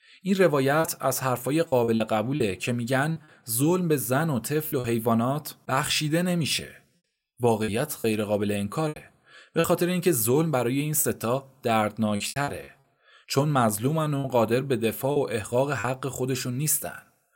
این روایت از حرفای قابل قبوله که میگن ظلم به زن و طفل و حیوانات بخشیده نمیشه. واقعیت غیر قابل انکاره به خاطر اینکه ظلم برای این ستا دردناکتره چون مظلومن و قادر به دفاع و احقاق حق خودشون نیستن.